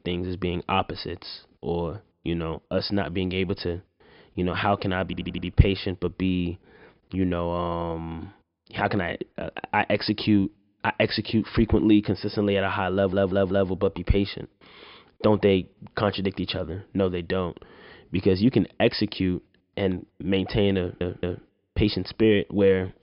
things as being opposites or you know us not being able to you know how can i be patient but be you know um how can i i execute i execute frequently consistently at a high level but be patient don't they contradict each other no they don't because you can execute and maintain a patient spirit where